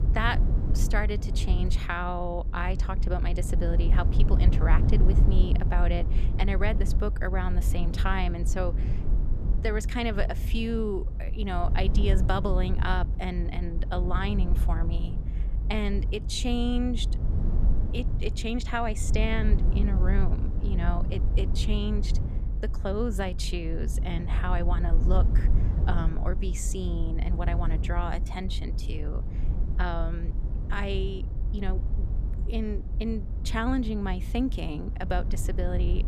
that started to change how I talked about my disability, how people interacted with me about it. And I read this book around the same time and so there was kind of a few you know ideas bubbling up and and aligning for me and it changed it, it changed how i stand in a room you know it, it changed the clothes i choose and how i want to look um, or be seen and what i want to draw attention to um, i you know in in challenging my thinking about disability